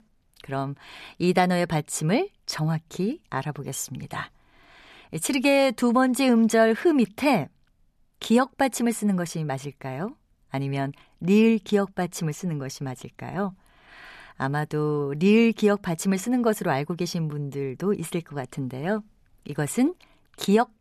그럼 이 단어의 받침을 정확히 알아보겠습니다. 칠흑의 두 번째 음절 흐 밑에 기억받침을 쓰는 것이 맞을까요? 아니면 리을 기억받침을 쓰는 것이 맞을까요? 아마도 리을 기억받침을 쓰는 것으로 알고 계신 분들도 있을 것 같은데요. 이것은